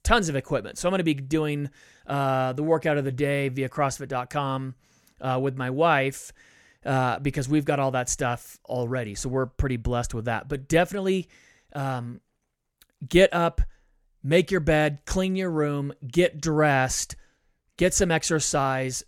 Tons of equipment. So, I'm going to be doing uh, the workout of the day via CrossFit.com uh, with my wife uh, because we've got all that stuff already. So, we're pretty blessed with that. But definitely um, get up, make your bed, clean your room, get dressed, get some exercise,